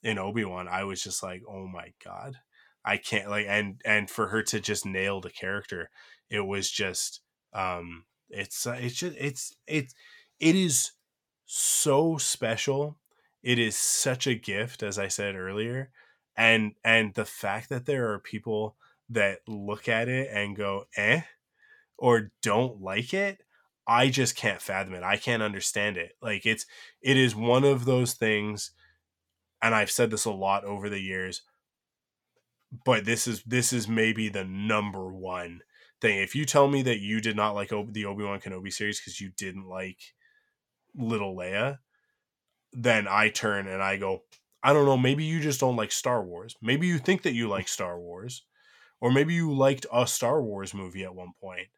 in obi-wan i was just like oh my god i can't like and and for her to just nail the character it was just um it's it's just, it's, it's it is so special it is such a gift as i said earlier and and the fact that there are people that look at it and go eh or don't like it I just can't fathom it I can't understand it like it's it is one of those things and I've said this a lot over the years but this is this is maybe the number one thing if you tell me that you did not like the Obi-Wan Kenobi series because you didn't like little Leia then I turn and I go I don't know maybe you just don't like Star Wars maybe you think that you like Star Wars or maybe you liked a Star Wars movie at one point.